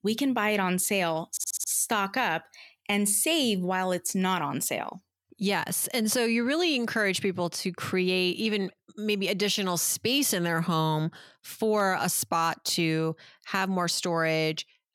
we can buy it on sale, stock up, and save while it's not on sale. Yes. And so you really encourage people to create even maybe additional space in their home for a spot to have more storage,